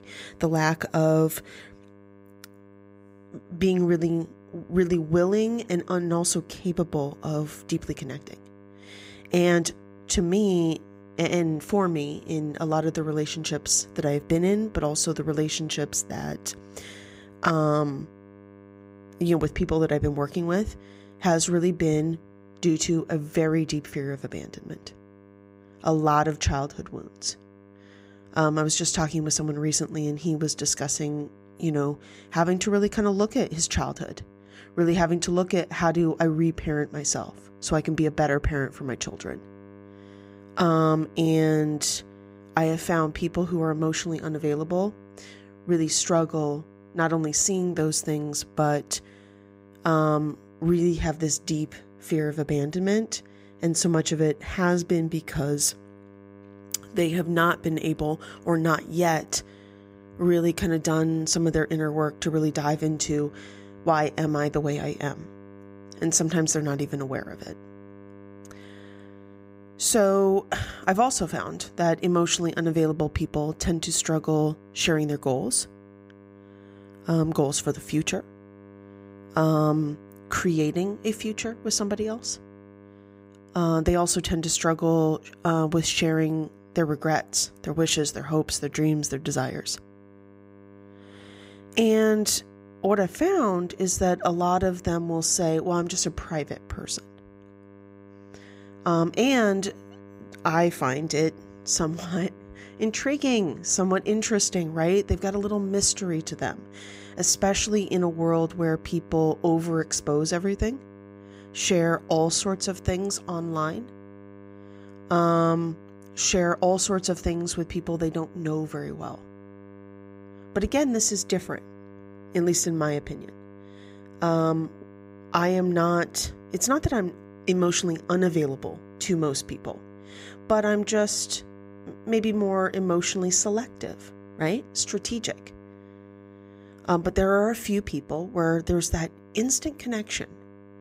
the lack of being really, really willing and also capable of deeply connecting. And to me, and for me, in a lot of the relationships that I've been in, but also the relationships that, um, you know, with people that I've been working with, has really been due to a very deep fear of abandonment, a lot of childhood wounds. Um, I was just talking with someone recently, and he was discussing, you know, having to really kind of look at his childhood, really having to look at how do I reparent myself so I can be a better parent for my children. Um, and I have found people who are emotionally unavailable really struggle. Not only seeing those things, but um, really have this deep fear of abandonment. And so much of it has been because they have not been able or not yet really kind of done some of their inner work to really dive into why am I the way I am? And sometimes they're not even aware of it. So I've also found that emotionally unavailable people tend to struggle sharing their goals. Um, goals for the future, um, creating a future with somebody else. Uh, they also tend to struggle uh, with sharing their regrets, their wishes, their hopes, their dreams, their desires. And what I found is that a lot of them will say, Well, I'm just a private person. Um, and I find it somewhat intriguing somewhat interesting right they've got a little mystery to them especially in a world where people overexpose everything share all sorts of things online um share all sorts of things with people they don't know very well but again this is different at least in my opinion um i am not it's not that i'm emotionally unavailable to most people but i'm just Maybe more emotionally selective, right? Strategic. Um, but there are a few people where there's that instant connection,